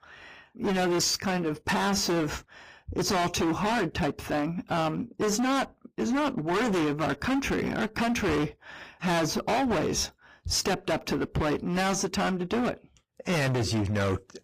You know, this kind of passive, it's all too hard type thing um, is not is not worthy of our country our country has always stepped up to the plate and now's the time to do it. and as you note know,